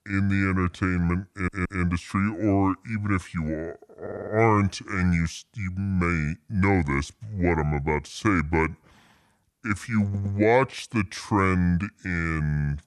in the entertainment industry or even if you aren't and you you may know this what i'm about to say but if you watch the trend in